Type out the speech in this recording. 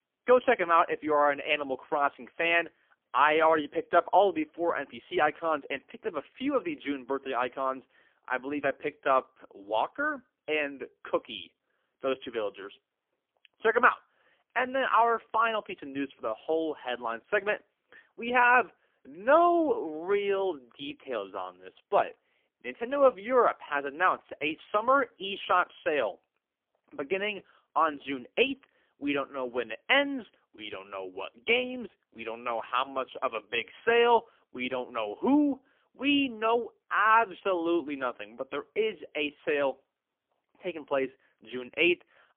Go check them out if you are an Animal Crossing fan. I already picked up all of the four NPC icons and picked up a few of the June birthday icons. I believe I picked up Walker. And cookie, those two villagers. Check them out. And then our final piece of news for the whole headline segment. We have no real details on this, but Nintendo of Europe has announced a summer eShop sale beginning on June 8th. We don't know when it ends, we don't know what games, we don't know how much of a big sale, we don't know who. We know absolutely nothing. But there is a sale. Taking place June 8th.